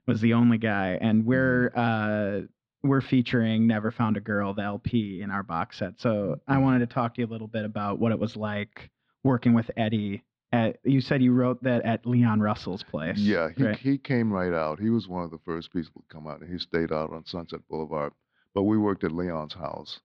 was the only guy. And we're, mm-hmm. uh, we're featuring never found a girl, the LP in our box set. So mm-hmm. I wanted to talk to you a little bit about what it was like working with Eddie at, you said you wrote that at Leon Russell's place. Yeah. He, right? he came right out. He was one of the first people to come out and he stayed out on sunset Boulevard, but we worked at Leon's house,